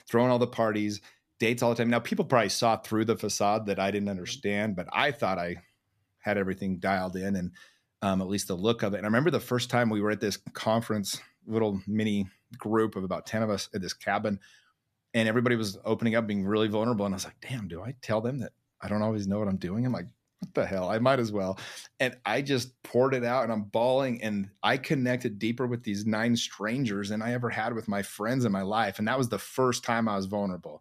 throwing all the parties, dates all the time. Now, people probably saw through the facade that I didn't understand, but I thought I had everything dialed in and um, at least the look of it. And I remember the first time we were at this conference, little mini group of about 10 of us at this cabin. And everybody was opening up, being really vulnerable. And I was like, damn, do I tell them that I don't always know what I'm doing? I'm like, what the hell? I might as well. And I just poured it out and I'm bawling. And I connected deeper with these nine strangers than I ever had with my friends in my life. And that was the first time I was vulnerable.